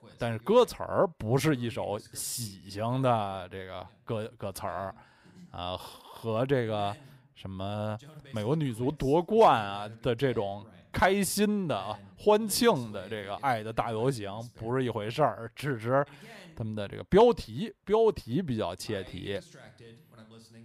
，但是歌词儿不是一首喜庆的这个歌歌词儿、啊，和这个什么美国女足夺冠啊的这种开心的欢庆的这个爱的大游行不是一回事儿，只是他们的这个标题标题比较切题